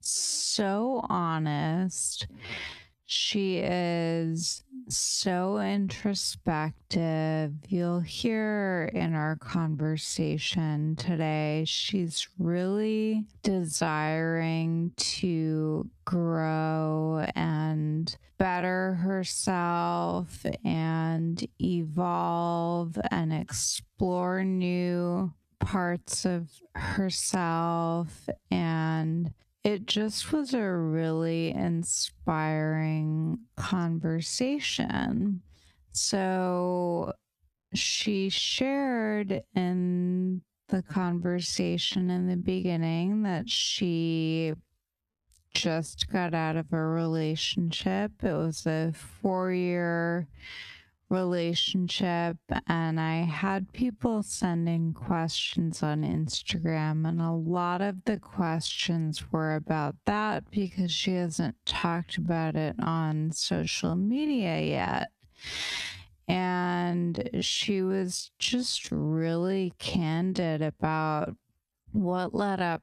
so honest. She is so introspective. You'll hear in our conversation today, she's really desiring to grow and better herself and evolve and explore new parts of herself. And it just was a really inspiring conversation. So, she shared in the conversation in the beginning that she just got out of a relationship. It was a four year relationship. And I had people sending questions on Instagram, and a lot of the questions were about that because she hasn't talked about it on social media yet. And she was just really candid about what led